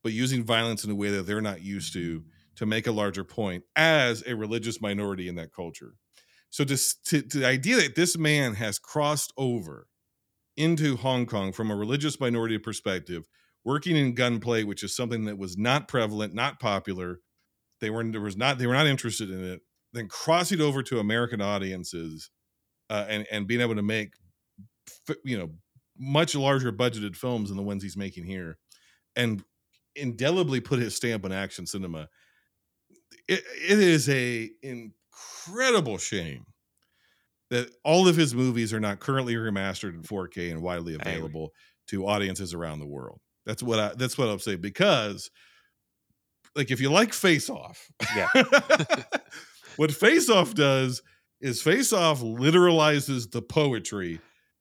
but using violence in a way that they're not used to to make a larger point as a religious minority in that culture. So, to, to, to the idea that this man has crossed over. Into Hong Kong from a religious minority perspective, working in gunplay, which is something that was not prevalent, not popular, they were there was not they were not interested in it. Then crossing over to American audiences uh, and and being able to make you know much larger budgeted films than the ones he's making here, and indelibly put his stamp on action cinema. It, it is a incredible shame that all of his movies are not currently remastered in 4K and widely available to audiences around the world. That's what I that's what I'll say because like if you like Face Off, yeah. what Face Off does is Face Off literalizes the poetry